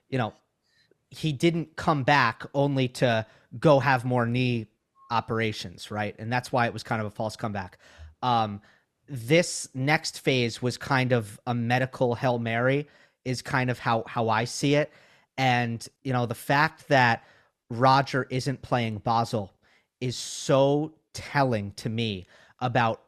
you know, he didn't come back only to go have more knee operations, right? And that's why it was kind of a false comeback. Um this next phase was kind of a medical Hail Mary, is kind of how how I see it, and you know the fact that Roger isn't playing Basel is so telling to me about